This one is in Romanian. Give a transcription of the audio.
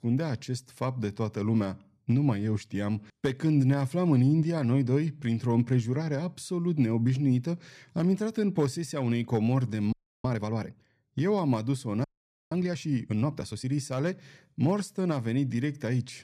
acest fapt de toată lumea. Numai eu știam. Pe când ne aflam în India, noi doi, printr-o împrejurare absolut neobișnuită, am intrat în posesia unei comori de mare valoare. Eu am adus-o în Anglia și, în noaptea sosirii sale, Morstan a venit direct aici,